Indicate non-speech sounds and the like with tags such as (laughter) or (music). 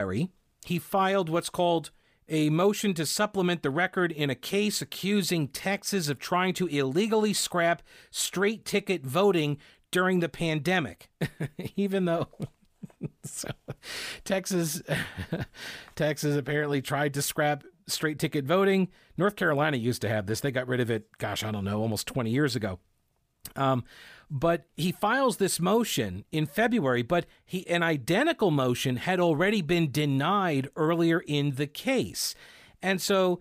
he filed what's called a motion to supplement the record in a case accusing texas of trying to illegally scrap straight ticket voting during the pandemic (laughs) even though (laughs) so, texas (laughs) texas apparently tried to scrap Straight ticket voting, North Carolina used to have this. they got rid of it gosh i don 't know almost twenty years ago. Um, but he files this motion in February, but he an identical motion had already been denied earlier in the case. And so